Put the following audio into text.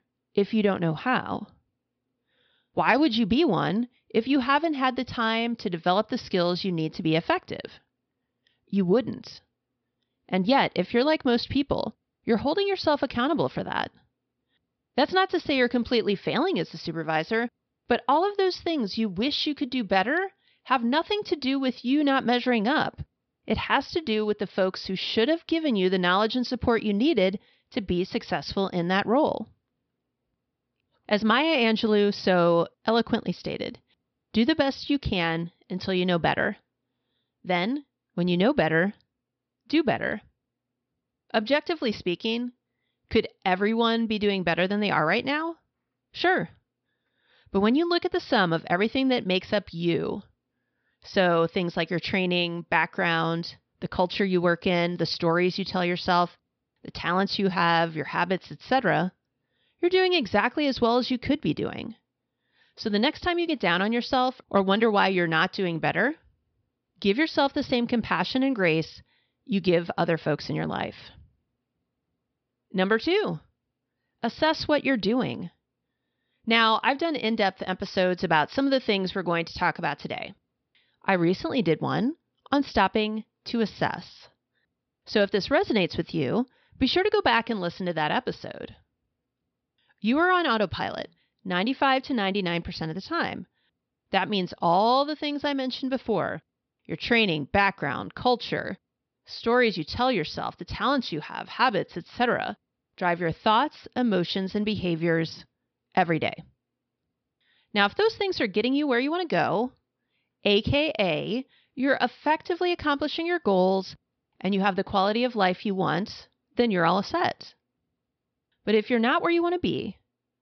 if you don't know how? Why would you be one if you haven't had the time to develop the skills you need to be effective? You wouldn't. And yet, if you're like most people, you're holding yourself accountable for that. That's not to say you're completely failing as a supervisor, but all of those things you wish you could do better have nothing to do with you not measuring up. It has to do with the folks who should have given you the knowledge and support you needed to be successful in that role. As Maya Angelou so eloquently stated, do the best you can until you know better. Then, when you know better, do better. Objectively speaking, could everyone be doing better than they are right now sure but when you look at the sum of everything that makes up you so things like your training background the culture you work in the stories you tell yourself the talents you have your habits etc you're doing exactly as well as you could be doing so the next time you get down on yourself or wonder why you're not doing better give yourself the same compassion and grace you give other folks in your life Number two, assess what you're doing. Now, I've done in depth episodes about some of the things we're going to talk about today. I recently did one on stopping to assess. So if this resonates with you, be sure to go back and listen to that episode. You are on autopilot 95 to 99% of the time. That means all the things I mentioned before your training, background, culture, Stories you tell yourself, the talents you have, habits, etc., drive your thoughts, emotions, and behaviors every day. Now, if those things are getting you where you want to go, AKA, you're effectively accomplishing your goals and you have the quality of life you want, then you're all set. But if you're not where you want to be,